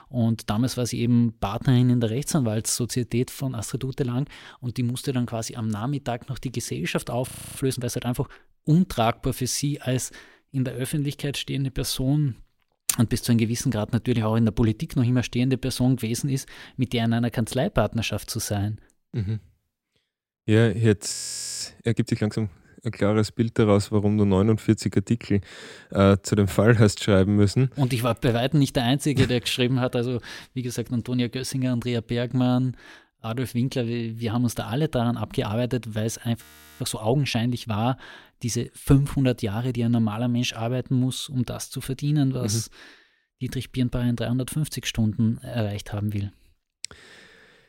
Und damals war sie eben Partnerin in der Rechtsanwaltssozietät von Astrid lang und die musste dann quasi am Nachmittag noch die Gesellschaft auflösen, weil es halt einfach untragbar für sie als in der Öffentlichkeit stehende Person und bis zu einem gewissen Grad natürlich auch in der Politik noch immer stehende Person gewesen ist, mit der in einer Kanzleipartnerschaft zu sein. Mhm. Ja, jetzt... Ergibt sich langsam ein klares Bild daraus, warum du 49 Artikel äh, zu dem Fall hast schreiben müssen. Und ich war bei weitem nicht der Einzige, der geschrieben hat. Also, wie gesagt, Antonia Gössinger, Andrea Bergmann, Adolf Winkler, wir, wir haben uns da alle daran abgearbeitet, weil es einfach so augenscheinlich war, diese 500 Jahre, die ein normaler Mensch arbeiten muss, um das zu verdienen, was mhm. Dietrich Birnbach in 350 Stunden erreicht haben will.